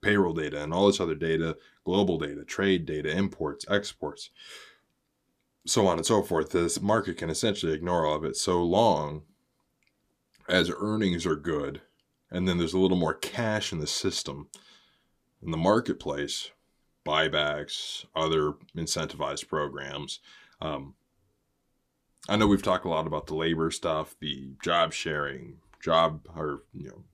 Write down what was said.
payroll data and all this other data, global data, trade data, imports, exports. So on and so forth. This market can essentially ignore all of it so long as earnings are good, and then there's a little more cash in the system, in the marketplace, buybacks, other incentivized programs. Um, I know we've talked a lot about the labor stuff, the job sharing, job or you know, uh,